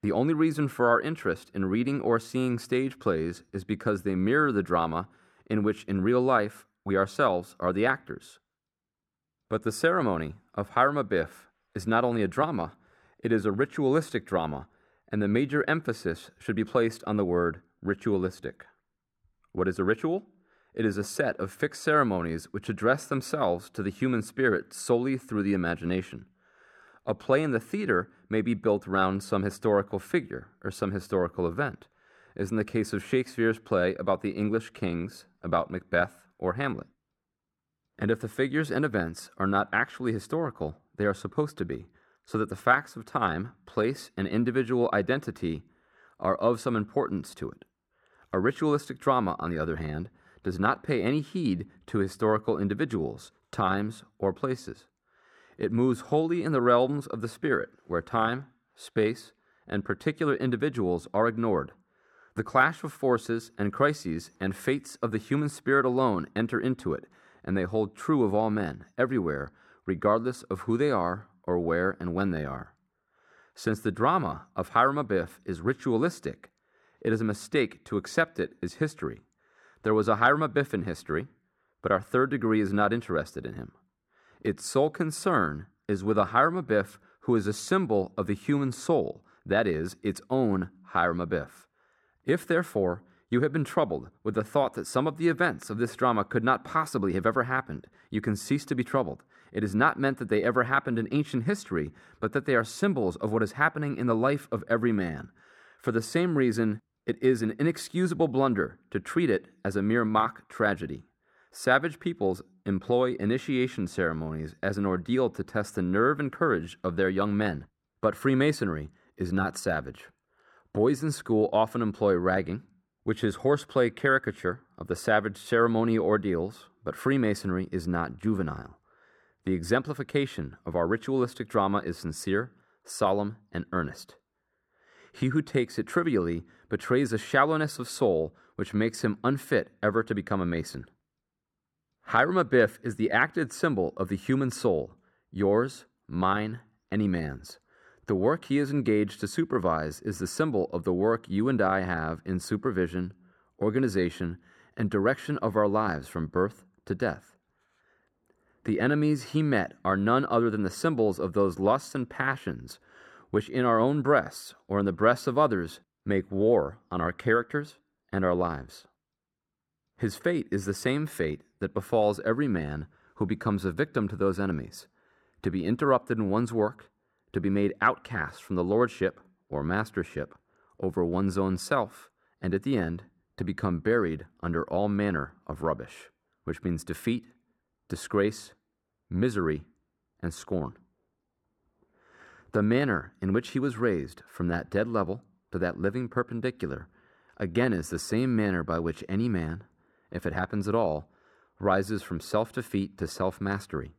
The only reason for our interest in reading or seeing stage plays is because they mirror the drama in which in real life we ourselves are the actors. But the ceremony of Hiramabiff is not only a drama, it is a ritualistic drama, and the major emphasis should be placed on the word ritualistic. What is a ritual? It is a set of fixed ceremonies which address themselves to the human spirit solely through the imagination. A play in the theater may be built round some historical figure or some historical event as in the case of shakespeare's play about the english kings about macbeth or hamlet and if the figures and events are not actually historical they are supposed to be so that the facts of time place and individual identity are of some importance to it a ritualistic drama on the other hand does not pay any heed to historical individuals times or places it moves wholly in the realms of the spirit, where time, space, and particular individuals are ignored. The clash of forces and crises and fates of the human spirit alone enter into it, and they hold true of all men, everywhere, regardless of who they are or where and when they are. Since the drama of Hiram Abiff is ritualistic, it is a mistake to accept it as history. There was a Hiram Abiff in history, but our third degree is not interested in him. Its sole concern is with a Hiram Abiff who is a symbol of the human soul, that is, its own Hiram Abiff. If, therefore, you have been troubled with the thought that some of the events of this drama could not possibly have ever happened, you can cease to be troubled. It is not meant that they ever happened in ancient history, but that they are symbols of what is happening in the life of every man. For the same reason, it is an inexcusable blunder to treat it as a mere mock tragedy. Savage peoples employ initiation ceremonies as an ordeal to test the nerve and courage of their young men but freemasonry is not savage boys in school often employ ragging which is horseplay caricature of the savage ceremony ordeals but freemasonry is not juvenile the exemplification of our ritualistic drama is sincere solemn and earnest he who takes it trivially betrays a shallowness of soul which makes him unfit ever to become a mason Hiram Abiff is the acted symbol of the human soul, yours, mine, any man's. The work he is engaged to supervise is the symbol of the work you and I have in supervision, organization, and direction of our lives from birth to death. The enemies he met are none other than the symbols of those lusts and passions which, in our own breasts or in the breasts of others, make war on our characters and our lives. His fate is the same fate that befalls every man who becomes a victim to those enemies to be interrupted in one's work, to be made outcast from the lordship or mastership over one's own self, and at the end to become buried under all manner of rubbish, which means defeat, disgrace, misery, and scorn. The manner in which he was raised from that dead level to that living perpendicular again is the same manner by which any man, if it happens at all, rises from self defeat to self mastery.